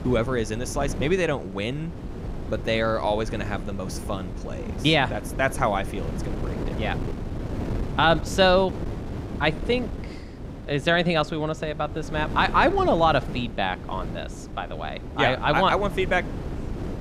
whoever is in this slice. Maybe they don't win, but they are always gonna have the most fun plays. Yeah. That's that's how I feel it's gonna break down. Yeah. Um so I think is there anything else we want to say about this map? I, I want a lot of feedback on this, by the way. yeah I, I want I, I want feedback